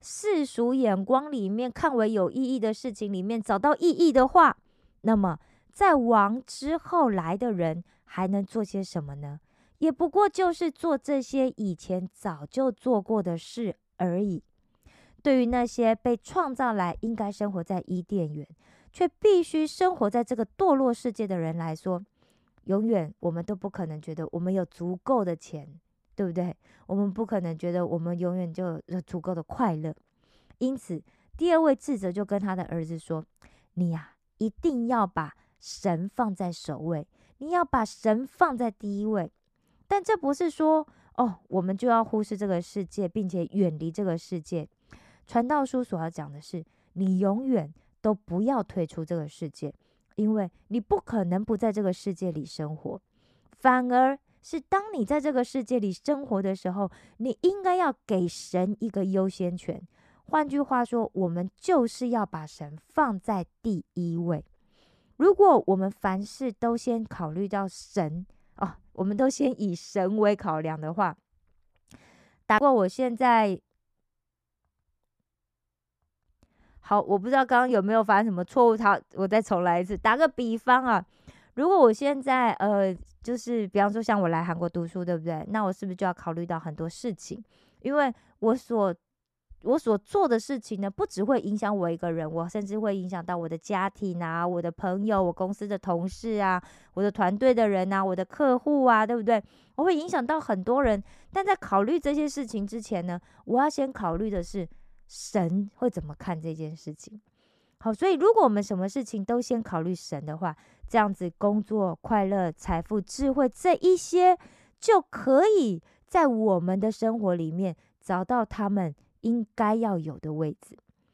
世俗眼光里面看为有意义的事情里面找到意义的话，那么在王之后来的人还能做些什么呢？也不过就是做这些以前早就做过的事而已。对于那些被创造来应该生活在伊甸园，却必须生活在这个堕落世界的人来说。永远，我们都不可能觉得我们有足够的钱，对不对？我们不可能觉得我们永远就有足够的快乐。因此，第二位智者就跟他的儿子说：“你呀、啊，一定要把神放在首位，你要把神放在第一位。”但这不是说哦，我们就要忽视这个世界，并且远离这个世界。传道书所要讲的是，你永远都不要退出这个世界。因为你不可能不在这个世界里生活，反而是当你在这个世界里生活的时候，你应该要给神一个优先权。换句话说，我们就是要把神放在第一位。如果我们凡事都先考虑到神哦，我们都先以神为考量的话，打过我现在。好，我不知道刚刚有没有发生什么错误，它我再重来一次。打个比方啊，如果我现在呃，就是比方说像我来韩国读书，对不对？那我是不是就要考虑到很多事情？因为我所我所做的事情呢，不只会影响我一个人，我甚至会影响到我的家庭啊，我的朋友，我公司的同事啊，我的团队的人啊，我的客户啊，对不对？我会影响到很多人。但在考虑这些事情之前呢，我要先考虑的是。神会怎么看这件事情？好，所以如果我们什么事情都先考虑神的话，这样子工作、快乐、财富、智慧这一些，就可以在我们的生活里面找到他们应该要有的位置